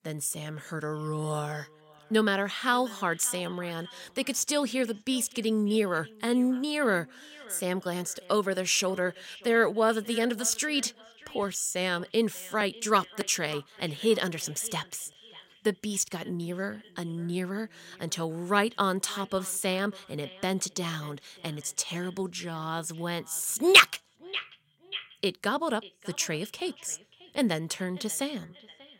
Then Sam heard a roar. No matter how hard Sam ran, they could still hear the beast getting nearer and nearer. Sam glanced over their shoulder. There it was at the end of the street. Poor Sam, in fright, dropped the tray and hid under some steps. The beast got nearer and nearer until right on top of Sam, and it bent down and its terrible jaws went snack. It gobbled up the tray of cakes and then turned to Sam.